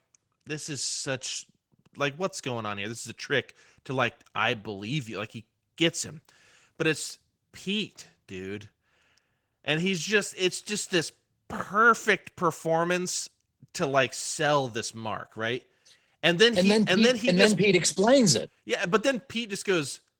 this is such, like, what's going on here? This is a trick to like, I believe you. Like, he gets him. But it's Pete, dude. And he's just, it's just this perfect performance to like sell this mark, right? And then, and, he, then Pete, and then he And then Pete p- explains it. Yeah, but then Pete just goes,